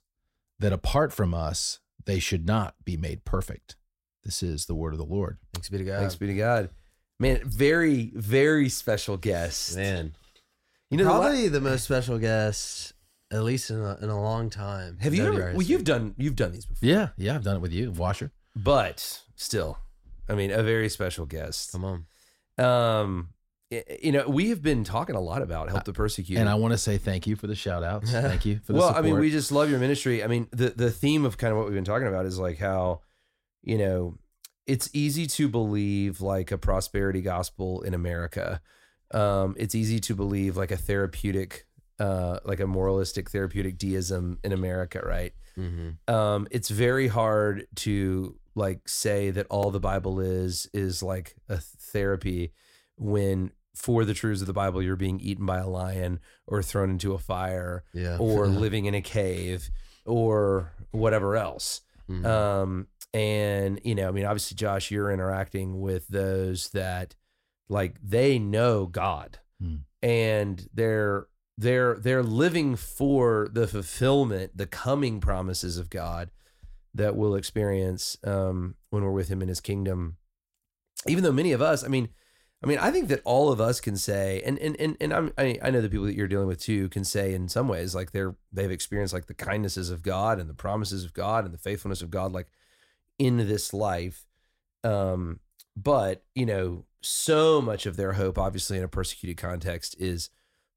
that apart from us they should not be made perfect this is the word of the lord. thanks be to god thanks be to god man very very special guest man you know probably, probably the most special guest at least in a, in a long time. Have you Well, you've things. done you've done these before. Yeah, yeah, I've done it with you, Washer. But still. I mean, a very special guest. Come on. Um you know, we have been talking a lot about help I, the persecuted. And I want to say thank you for the shout out Thank you for the Well, support. I mean, we just love your ministry. I mean, the the theme of kind of what we've been talking about is like how, you know, it's easy to believe like a prosperity gospel in America. Um it's easy to believe like a therapeutic uh, like a moralistic therapeutic deism in America, right? Mm-hmm. Um, it's very hard to like say that all the Bible is is like a therapy when, for the truths of the Bible, you're being eaten by a lion or thrown into a fire yeah. or living in a cave or whatever else. Mm-hmm. Um, and, you know, I mean, obviously, Josh, you're interacting with those that like they know God mm. and they're they're they're living for the fulfillment the coming promises of God that we'll experience um when we're with him in his kingdom even though many of us i mean i mean i think that all of us can say and and and, and I'm, i i know the people that you're dealing with too can say in some ways like they're they've experienced like the kindnesses of God and the promises of God and the faithfulness of God like in this life um but you know so much of their hope obviously in a persecuted context is